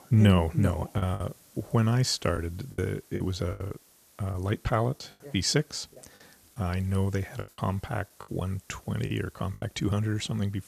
No, in- no. Uh, when I started, the it was a, a Light Palette yeah. V6. Yeah. I know they had a Compact One Hundred Twenty or Compact Two Hundred or something